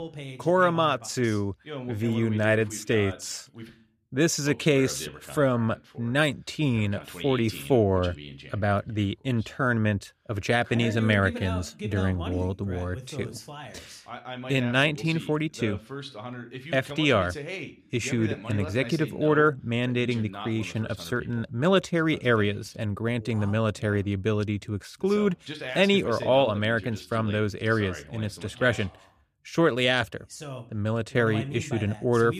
Korematsu v. United States. This is a case from 1944 about the internment of Japanese Americans during World War II. In 1942, FDR. Issued an executive order mandating the creation of certain military areas and granting the military the ability to exclude any or all Americans from those areas in its discretion. Shortly after, the military issued an order